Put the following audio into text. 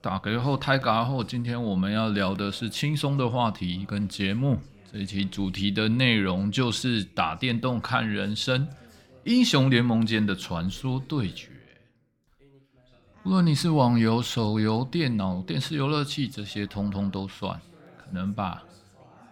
打嗝后、太嗝后，今天我们要聊的是轻松的话题跟节目。这一期主题的内容就是打电动看人生，英雄联盟间的传说对决。不论你是网游、手游、电脑、电视、游乐器，这些通通都算，可能吧。